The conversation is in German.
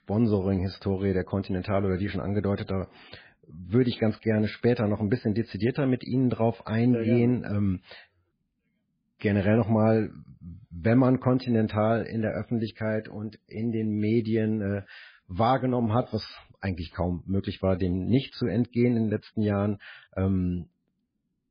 der Continental oder die schon angedeutet. Da würde ich ganz gerne später noch ein bisschen dezidierter mit Ihnen drauf eingehen. Ähm, generell nochmal, wenn man Continental in der Öffentlichkeit und in den Medien äh, wahrgenommen hat, was eigentlich kaum möglich war, dem nicht zu entgehen in den letzten Jahren, ähm,